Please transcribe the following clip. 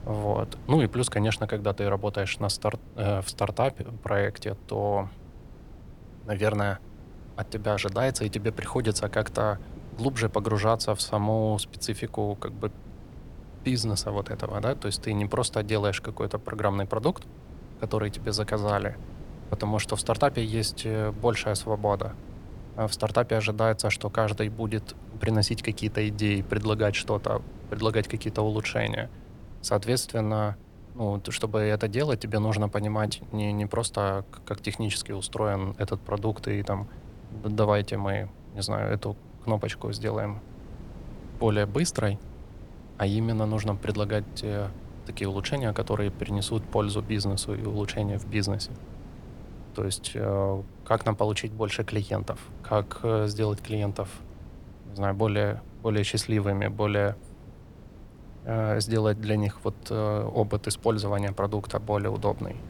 Вот. Ну и плюс, конечно, когда ты работаешь на старт, э, в стартапе проекте, то, наверное, от тебя ожидается, и тебе приходится как-то глубже погружаться в саму специфику как бы, бизнеса вот этого, да, то есть ты не просто делаешь какой-то программный продукт, который тебе заказали, потому что в стартапе есть большая свобода. А в стартапе ожидается, что каждый будет приносить какие-то идеи, предлагать что-то, предлагать какие-то улучшения. Соответственно, ну, чтобы это делать, тебе нужно понимать не, не просто, как технически устроен этот продукт, и там, давайте мы, не знаю, эту кнопочку сделаем более быстрой, а именно нужно предлагать такие улучшения, которые принесут пользу бизнесу и улучшения в бизнесе. То есть как нам получить больше клиентов, как сделать клиентов не знаю, более, более счастливыми, более, сделать для них вот опыт использования продукта более удобный